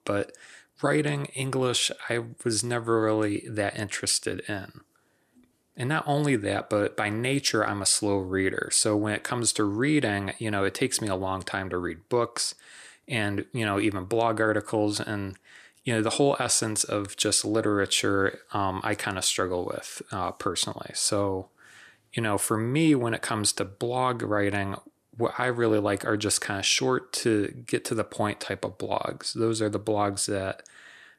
but writing English, I was never really that interested in. And not only that, but by nature, I'm a slow reader. So when it comes to reading, you know, it takes me a long time to read books, and you know, even blog articles and. You know the whole essence of just literature um, i kind of struggle with uh, personally so you know for me when it comes to blog writing what i really like are just kind of short to get to the point type of blogs those are the blogs that